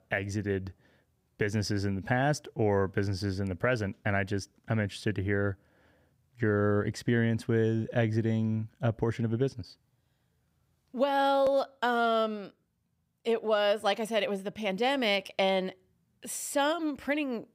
exited businesses in the past or businesses in the present. And I just, I'm interested to hear your experience with exiting a portion of a business. Well, um, it was, like I said, it was the pandemic and some printing